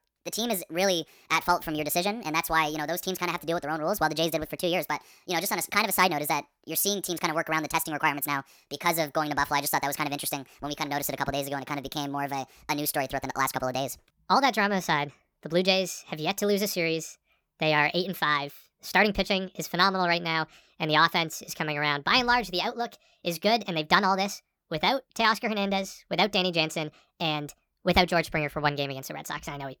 the team is really. At fault from your decision, and that's why you know those teams kind of have to deal with their own rules. While the Jays did with for two years, but you know, just on a kind of a side note, is that you're seeing teams kind of work around the testing requirements now because of going to Buffalo. I just thought that was kind of interesting when we kind of noticed it a couple of days ago, and it kind of became more of a a news story throughout the last couple of days. All that drama aside, the Blue Jays have yet to lose a series. They are eight and five. Starting pitching is phenomenal right now and the offense is coming around. By and large, the outlook is good and they've done all this without Teoscar Hernandez, without Danny Jansen, and without George Springer for one game against the Red Sox, and I know he